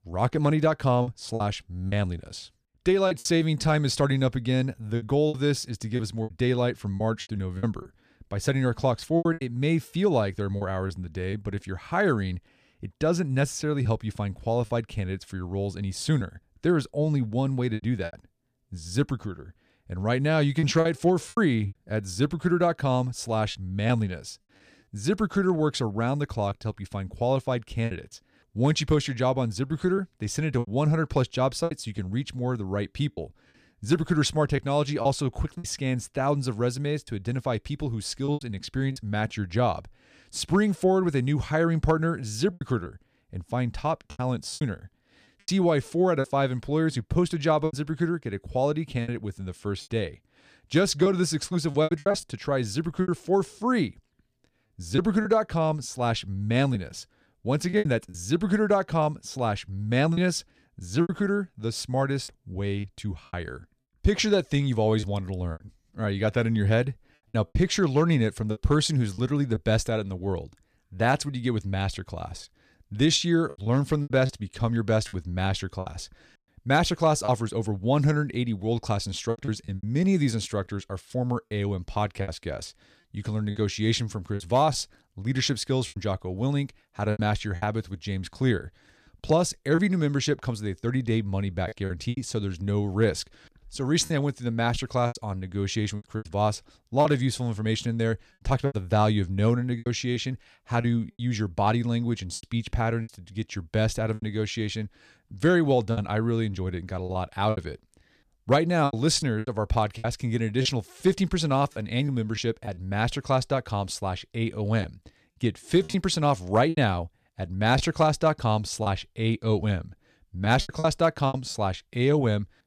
Rocketmoney.com/slash manliness. Daylight saving time is starting up again. The goal of this is to give us more daylight from March through November. By setting our clocks forward, it may feel like there are more hours in the day, but if you're hiring, it doesn't necessarily help you find qualified candidates for your roles any sooner. There is only one way to do that: ZipRecruiter. And right now, you can try it for free at ziprecruiter.com/slash manliness. ZipRecruiter works around the clock to help you find qualified candidates. Once you post your job on ZipRecruiter, they send it to 100-plus job sites so you can reach more of the right people. ZipRecruiter's smart technology also quickly scans thousands of resumes to identify people whose skills and experience match your job. Spring forward with a new hiring partner, ZipRecruiter, and find top talent sooner. See why four out of five employers who post a job on ZipRecruiter get a quality candidate within the first day. Just go to this exclusive web address to try ZipRecruiter for free. ZipRecruiter.com slash manliness. Once again, that's zipRecruiter.com slash manliness. ZipRecruiter, the smartest way to hire. Picture that thing you've always wanted to learn. All right, you got that in your head? Now picture learning it from the person who's literally the best at it in the world. That's what you get with Masterclass. This year, learn from the best to become your best with Masterclass. Masterclass offers over 180 world-class instructors, and many of these instructors are former AOM podcast guests. You can learn negotiation from Chris Voss, leadership skills from Jocko Willink, how to master your habits with James Clear. Plus, every new membership comes with a 30-day money-back guarantee, so there's no risk. So recently I went through the masterclass on negotiation with Chris Voss, a lot of useful information in there, talked about the value of knowing a negotiation, how to use your body language and speech patterns to get your best out of a negotiation. Very well done. I really enjoyed it and got a lot out of it. Right now, listeners of our podcast can get an additional 15% off an annual membership at masterclass.com slash AOM. Get 15% off right now at masterclass.com slash AOM masterclass.com slash aom